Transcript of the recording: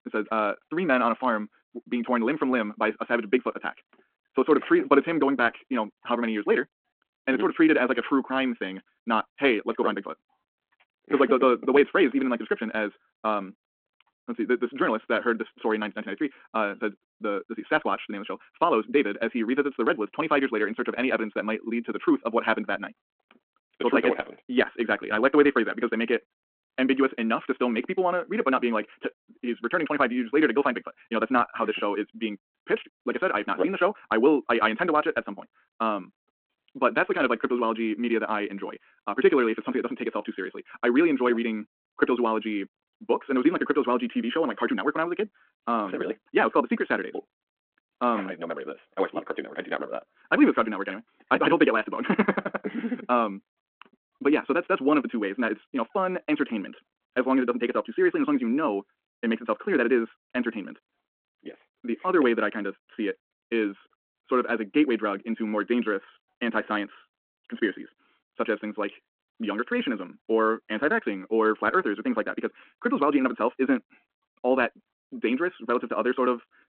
it says uh, three men on a farm w- being torn limb from limb by a savage Bigfoot attack. So it's sort of treated, but it's him going back, you know, however many years later. And it's mm-hmm. sort of treated as like a true crime thing, not, hey, let's go right. find Bigfoot. Cause like the, the, the way it's phrased, even in like the description as, um, let's see, the, this journalist that heard this story in 19, 1993, uh, said the let's see, Sasquatch, the name of the show follows David as he revisits the Redwoods 25 years later in search of any evidence that might lead to the truth of what happened that night. The so truth it's like of it's, what happened. Yes, exactly. And I like the way they phrase that because they make it ambiguous enough to still make people want to read it but not being like to he's returning 25 years later to go find bigfoot you know that's not how this show is being pitched like i said i've not right. seen the show i will I, I intend to watch it at some point um but that's the kind of like cryptozoology media that i enjoy uh, particularly if it's something that doesn't take itself too seriously i really enjoy yes. reading cryptozoology books and there was even like a cryptozoology TV show on like Cartoon Network when I was a kid. Um was that really? Yeah it was called The Secret Saturdays. Well, um I have no memory of this. I watched a lot yeah. of Cartoon Network. I do not remember that. I believe it was Cartoon Network anyway. I, I don't think it lasted long. um but yeah so that's that's one of the two ways in that it's you know fun entertainment as long as it doesn't take itself too seriously and as long as you know it makes itself clear that it is Entertainment. Yes. The other way yes. that I kind of see it is sort of as a gateway drug into more dangerous anti-science conspiracies, such as things like young earth creationism or anti-vaxing or flat earthers or things like that. Because cryptozoology in and of itself isn't all that dangerous relative to other sort of